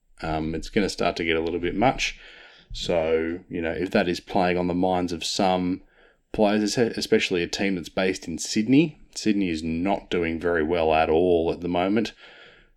Um, it's going to start to get a little bit much. So, you know, if that is playing on the minds of some players, especially a team that's based in Sydney, Sydney is not doing very well at all at the moment.